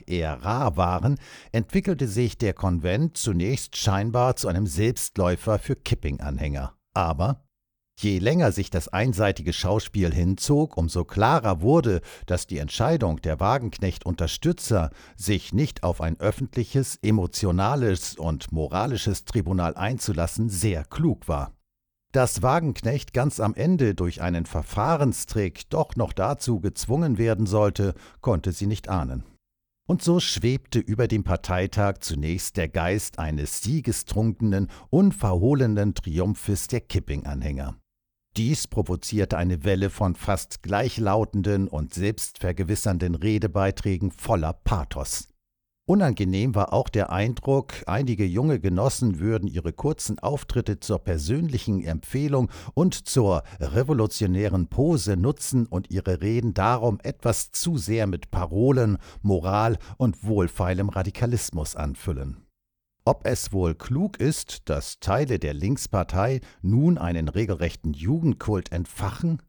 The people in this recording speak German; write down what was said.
eher rar waren, entwickelte sich der Konvent zunächst scheinbar zu einem Selbstläufer für Kipping-Anhänger. Aber. Je länger sich das einseitige Schauspiel hinzog, um so klarer wurde, dass die Entscheidung der Wagenknecht-Unterstützer, sich nicht auf ein öffentliches, emotionales und moralisches Tribunal einzulassen, sehr klug war. Dass Wagenknecht ganz am Ende durch einen Verfahrenstrick doch noch dazu gezwungen werden sollte, konnte sie nicht ahnen. Und so schwebte über dem Parteitag zunächst der Geist eines siegestrunkenen, unverhohlenen Triumphes der Kipping-Anhänger. Dies provozierte eine Welle von fast gleichlautenden und selbstvergewissernden Redebeiträgen voller Pathos. Unangenehm war auch der Eindruck, einige junge Genossen würden ihre kurzen Auftritte zur persönlichen Empfehlung und zur revolutionären Pose nutzen und ihre Reden darum etwas zu sehr mit Parolen, Moral und wohlfeilem Radikalismus anfüllen. Ob es wohl klug ist, dass Teile der Linkspartei nun einen regelrechten Jugendkult entfachen?